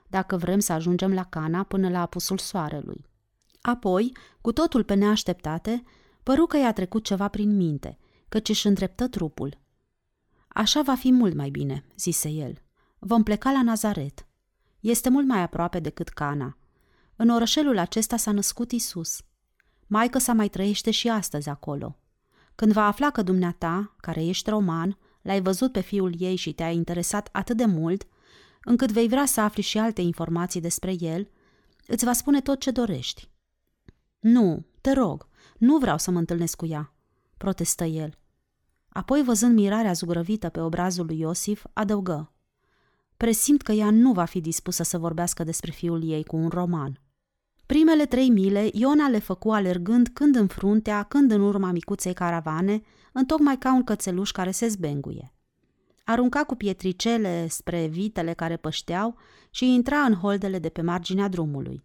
dacă vrem să ajungem la cana până la apusul soarelui. Apoi, cu totul pe neașteptate, păru că i-a trecut ceva prin minte, căci își îndreptă trupul. Așa va fi mult mai bine, zise el. Vom pleca la Nazaret. Este mult mai aproape decât Cana. În orășelul acesta s-a născut Isus. Maica s-a mai trăiește și astăzi acolo. Când va afla că dumneata, care ești roman, l-ai văzut pe fiul ei și te-a interesat atât de mult, încât vei vrea să afli și alte informații despre el, îți va spune tot ce dorești. Nu, te rog, nu vreau să mă întâlnesc cu ea, protestă el. Apoi, văzând mirarea zugrăvită pe obrazul lui Iosif, adăugă. Presimt că ea nu va fi dispusă să vorbească despre fiul ei cu un roman. Primele trei mile Iona le făcu alergând când în fruntea, când în urma micuței caravane, întocmai ca un cățeluș care se zbenguie. Arunca cu pietricele spre vitele care pășteau și intra în holdele de pe marginea drumului.